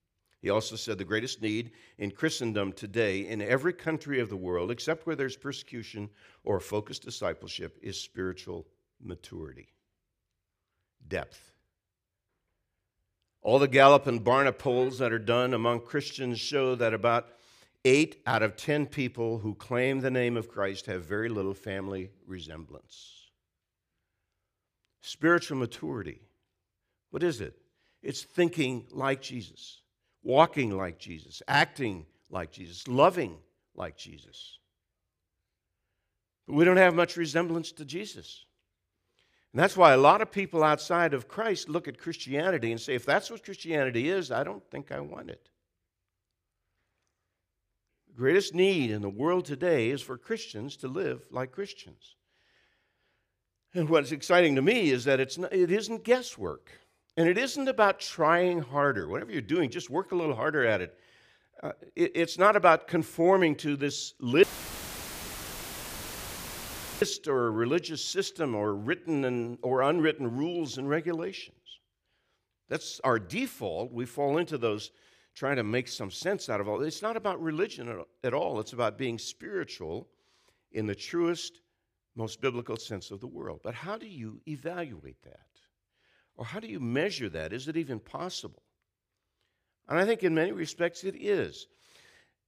He also said, The greatest need in Christendom today, in every country of the world, except where there's persecution or focused discipleship, is spiritual maturity. Depth. All the Gallup and Barna polls that are done among Christians show that about eight out of ten people who claim the name of Christ have very little family resemblance. Spiritual maturity. What is it? It's thinking like Jesus, walking like Jesus, acting like Jesus, loving like Jesus. But we don't have much resemblance to Jesus. And that's why a lot of people outside of Christ look at Christianity and say, if that's what Christianity is, I don't think I want it. The greatest need in the world today is for Christians to live like Christians. And what's exciting to me is that it's not, it isn't guesswork, and it isn't about trying harder. Whatever you're doing, just work a little harder at it. Uh, it it's not about conforming to this list or religious system or written and, or unwritten rules and regulations. That's our default. We fall into those trying to make some sense out of all. It's not about religion at all. It's about being spiritual in the truest, most biblical sense of the world. But how do you evaluate that? Or how do you measure that? Is it even possible? And I think in many respects it is.